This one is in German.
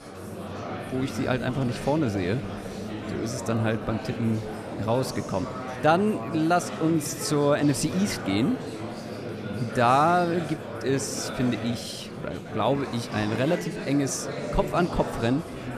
wo ich sie halt einfach nicht vorne sehe. So ist es dann halt beim Tippen rausgekommen. Dann lass uns zur NFC East gehen. Mhm. Da gibt es, finde ich, oder glaube ich, ein relativ enges Kopf-an-Kopf-Rennen